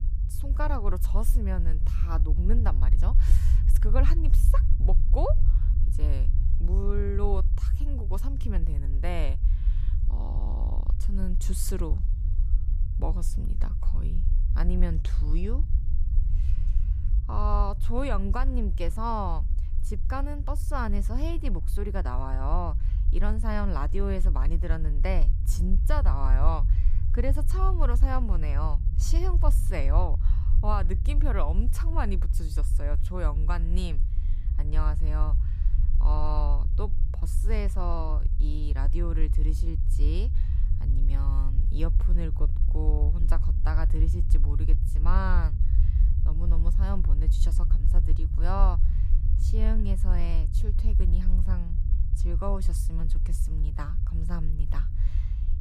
손가락으로 젖으면다 녹는단 말이죠. 그래서 그걸 한입싹 먹고, 이제 물로 탁 헹구고 삼키면 되는데, 어 저는 주스로 먹었습니다. 거의 아니면 두유. 아 어, 조영관님께서 집 가는 버스 안에서 헤이디 목소리가 나와요. 이런 사연 라디오에서 많이 들었는데 진짜 나와요. 그래서 처음으로 사연 보내요. 시흥 버스에요와 느낌표를 엄청 많이 붙여주셨어요. 조영관님 안녕하세요. 어 또. 버스에서 이 라디오를 들으실지 아니면 이어폰을 꽂고 혼자 걷다가 들으실지 모르겠지만 너무너무 사연 보내주셔서 감사드리고요. 시흥에서의 출퇴근이 항상 즐거우셨으면 좋겠습니다. 감사합니다.